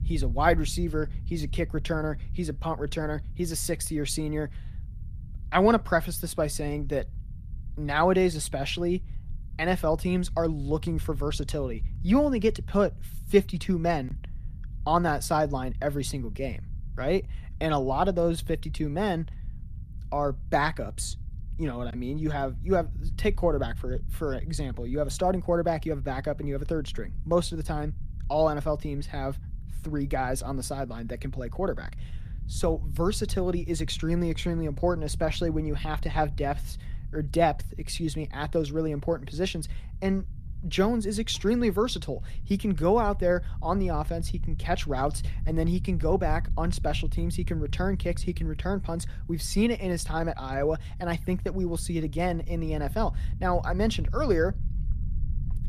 he's a wide receiver he's a kick returner he's a punt returner he's a 60 year senior i want to preface this by saying that nowadays especially NFL teams are looking for versatility. You only get to put 52 men on that sideline every single game, right? And a lot of those 52 men are backups. You know what I mean? You have you have take quarterback for for example, you have a starting quarterback, you have a backup, and you have a third string. Most of the time, all NFL teams have three guys on the sideline that can play quarterback. So, versatility is extremely extremely important especially when you have to have depths or depth, excuse me, at those really important positions. And Jones is extremely versatile. He can go out there on the offense, he can catch routes, and then he can go back on special teams. He can return kicks, he can return punts. We've seen it in his time at Iowa, and I think that we will see it again in the NFL. Now, I mentioned earlier,